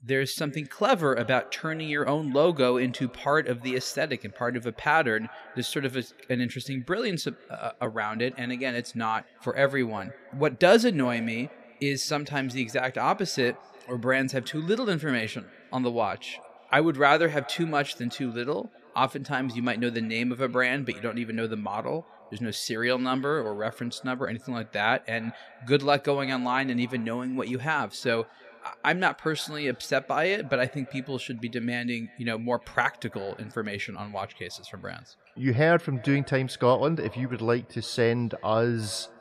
there's something clever about turning your own logo into part of the aesthetic and part of a pattern. There's sort of a, an interesting brilliance uh, around it. And again, it's not for everyone. What does annoy me is sometimes the exact opposite, or brands have too little information on the watch. I would rather have too much than too little. Oftentimes, you might know the name of a brand, but you don't even know the model. There's no serial number or reference number, or anything like that. And good luck going online and even knowing what you have. So, I'm not personally upset by it, but I think people should be demanding, you know, more practical information on watch cases from brands. You heard from doing Time Scotland. If you would like to send us